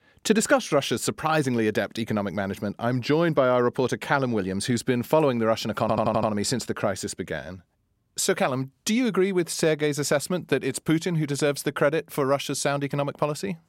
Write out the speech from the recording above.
to discuss russia's surprisingly adept economic management, i'm joined by our reporter, callum williams, who's been following the russian economy since the crisis began. So, Callum, do you agree with Sergei's assessment that it's Putin who deserves the credit for Russia's sound economic policy?